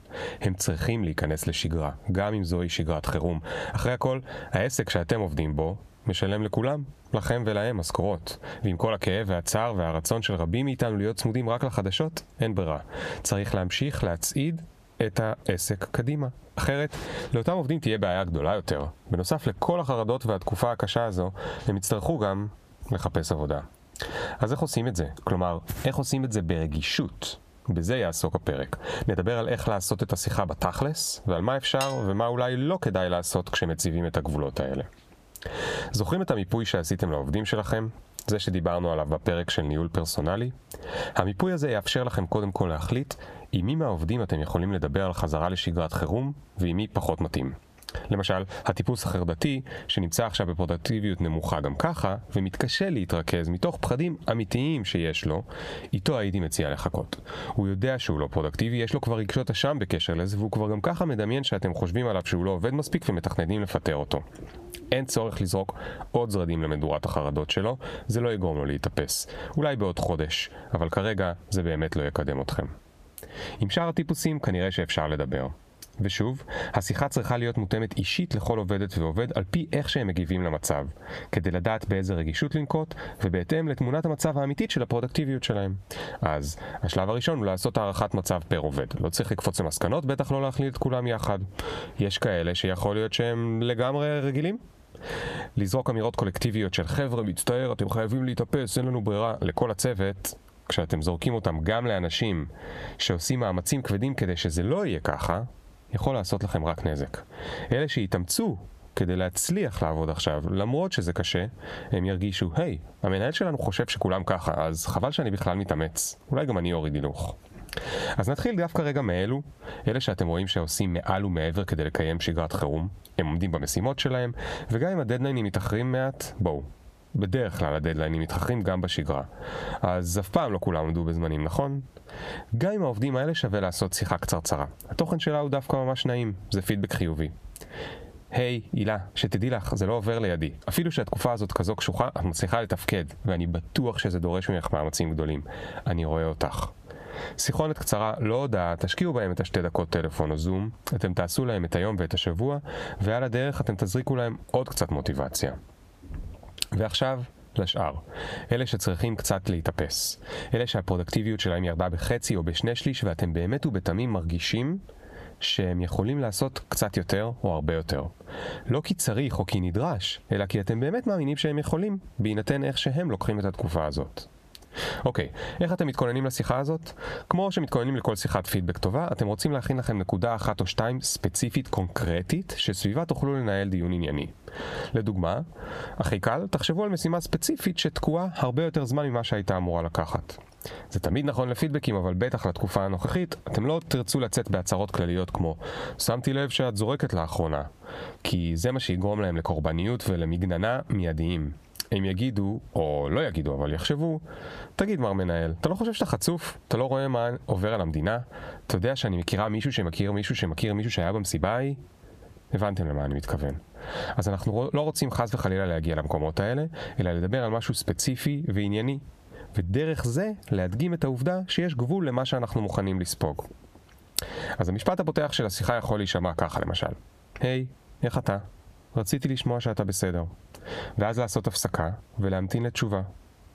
הם צריכים להיכנס לשגרה, גם אם זוהי שגרת חירום. אחרי הכל, העסק שאתם עובדים בו, משלם לכולם, לכם ולהם, משכורות. ועם כל הכאב והצער והרצון של רבים מאיתנו להיות צמודים רק לחדשות, אין ברירה. צריך להמשיך להצעיד את העסק קדימה. אחרת, לאותם עובדים תהיה בעיה גדולה יותר. בנוסף לכל החרדות והתקופה הקשה הזו, הם יצטרכו גם לחפש עבודה. אז איך עושים את זה? כלומר, איך עושים את זה ברגישות? בזה יעסוק הפרק, נדבר על איך לעשות את השיחה בתכלס, ועל מה אפשר ומה אולי לא כדאי לעשות כשמציבים את הגבולות האלה. זוכרים את המיפוי שעשיתם לעובדים שלכם, זה שדיברנו עליו בפרק של ניהול פרסונלי? המיפוי הזה יאפשר לכם קודם כל להחליט עם מי מהעובדים אתם יכולים לדבר על חזרה לשגרת חירום, ועם מי פחות מתאים. למשל, הטיפוס החרדתי, שנמצא עכשיו בפרוטקטיביות נמוכה גם ככה, ומתקשה להתרכז מתוך פחדים אמיתיים שיש לו, איתו הייתי מציע לחכ הוא יודע שהוא לא פרודקטיבי, יש לו כבר רגשות אשם בקשר לזה, והוא כבר גם ככה מדמיין שאתם חושבים עליו שהוא לא עובד מספיק ומתכננים לפטר אותו. אין צורך לזרוק עוד זרדים למדורת החרדות שלו, זה לא יגרום לו להתאפס. אולי בעוד חודש, אבל כרגע זה באמת לא יקדם אתכם. עם שאר הטיפוסים כנראה שאפשר לדבר. ושוב, השיחה צריכה להיות מותאמת אישית לכל עובדת ועובד על פי איך שהם מגיבים למצב, כדי לדעת באיזה רגישות לנקוט, ובהתאם לתמונת המצב השלב הראשון הוא לעשות הערכת מצב פר עובד. לא צריך לקפוץ למסקנות, בטח לא להחליט את כולם יחד. יש כאלה שיכול להיות שהם לגמרי רגילים? לזרוק אמירות קולקטיביות של חבר'ה, מצטער, אתם חייבים להתאפס, אין לנו ברירה. לכל הצוות, כשאתם זורקים אותם גם לאנשים שעושים מאמצים כבדים כדי שזה לא יהיה ככה, יכול לעשות לכם רק נזק. אלה שיתאמצו כדי להצליח לעבוד עכשיו, למרות שזה קשה, הם ירגישו, היי, hey, המנהל שלנו חושב שכולם ככה, אז חבל שאני בכלל מתאמץ, אולי גם אני אוריד עינוך. אז נתחיל דווקא רגע מאלו, אלה שאתם רואים שעושים מעל ומעבר כדי לקיים שגרת חירום, הם עומדים במשימות שלהם, וגם אם הדדליינים מתאחרים מעט, בואו, בדרך כלל הדדליינים מתאחרים גם בשגרה. אז אף פעם לא כולם עומדו בזמנים, נכון? גם עם העובדים האלה שווה לעשות שיחה קצרצרה, התוכן שלה הוא דווקא ממש נעים, זה פידבק חיובי. היי, hey, הילה, שתדעי לך, זה לא עובר לידי. אפילו שהתקופה הזאת כזו קשוחה, את מצליחה לתפקד, ואני בטוח שזה דורש ממך מאמצים גדולים. אני רואה אותך. סיכונת קצרה, לא הודעה, תשקיעו בהם את השתי דקות טלפון או זום, אתם תעשו להם את היום ואת השבוע, ועל הדרך אתם תזריקו להם עוד קצת מוטיבציה. ועכשיו, לשאר. אלה שצריכים קצת להתאפס. אלה שהפרודקטיביות שלהם ירדה בחצי או בשני שליש, ואתם באמת ובתמים מרגישים שהם יכולים לעשות ק לא כי צריך או כי נדרש, אלא כי אתם באמת מאמינים שהם יכולים, בהינתן איך שהם לוקחים את התקופה הזאת. אוקיי, איך אתם מתכוננים לשיחה הזאת? כמו שמתכוננים לכל שיחת פידבק טובה, אתם רוצים להכין לכם נקודה אחת או שתיים ספציפית, קונקרטית, שסביבה תוכלו לנהל דיון ענייני. לדוגמה, הכי קל, תחשבו על משימה ספציפית שתקועה הרבה יותר זמן ממה שהייתה אמורה לקחת. זה תמיד נכון לפידבקים, אבל בטח לתקופה הנוכחית, אתם לא תרצו לצאת בהצהרות כי זה מה שיגרום להם לקורבניות ולמגננה מיידיים. הם יגידו, או לא יגידו, אבל יחשבו, תגיד, מר מנהל, אתה לא חושב שאתה חצוף? אתה לא רואה מה עובר על המדינה? אתה יודע שאני מכירה מישהו שמכיר מישהו שמכיר מישהו שהיה במסיבה ההיא? הבנתם למה אני מתכוון. אז אנחנו לא רוצים חס וחלילה להגיע למקומות האלה, אלא לדבר על משהו ספציפי וענייני. ודרך זה להדגים את העובדה שיש גבול למה שאנחנו מוכנים לספוג. אז המשפט הפותח של השיחה יכול להישמע ככה, למשל. הי hey, איך אתה? רציתי לשמוע שאתה בסדר. ואז לעשות הפסקה ולהמתין לתשובה.